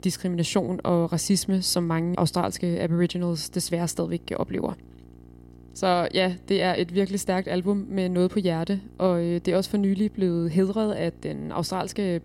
diskrimination og racisme, som mange australske aboriginals desværre stadigvæk oplever. Så ja, det er et virkelig stærkt album med noget på hjerte, og det er også for nylig blevet hedret af den australske